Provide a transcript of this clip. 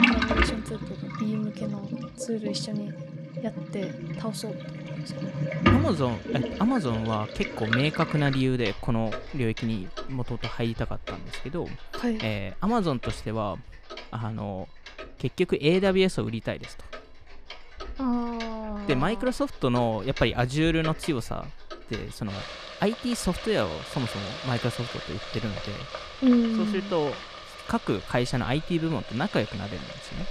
コラボレーションツールというか B 向けのツール一緒にやって倒そうってことですかアマゾンは結構明確な理由でこの領域にもともと入りたかったんですけどアマゾンとしてはあの結局 AWS を売りたいですと。あーでマイクロソフトのやっぱりアジュールの強さってその IT ソフトウェアをそもそもマイクロソフトって売ってるのでうそうすると各会社の IT 部門と仲良くなれるんですよね